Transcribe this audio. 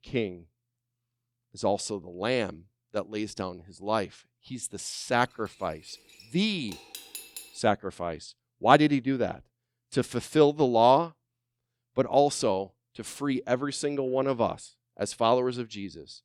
king is also the lamb. That lays down his life. He's the sacrifice, the sacrifice. Why did he do that? To fulfill the law, but also to free every single one of us as followers of Jesus,